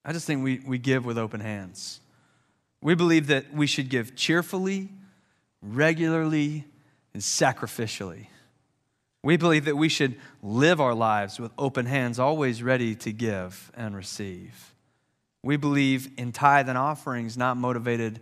I just think we, we give with open hands. We believe that we should give cheerfully, regularly, and sacrificially. We believe that we should live our lives with open hands, always ready to give and receive. We believe in tithe and offerings, not motivated